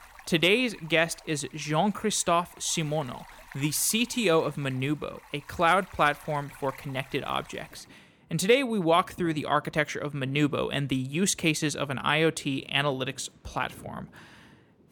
Today's guest is Jean Christophe Simono, the CTO of Manubo, a cloud platform for connected objects. And today we walk through the architecture of Manubo and the use cases of an IoT analytics platform.